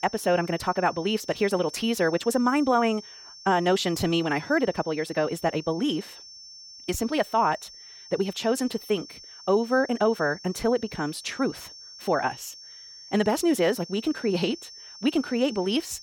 episode, I'm going to talk about beliefs, but here's a little teaser, which was a mind blowing uh, notion to me when I heard it a couple of years ago is that a belief is simply a thought that we have chosen to think over and over until it becomes truth for us and the best news is like we can create we can create beliefs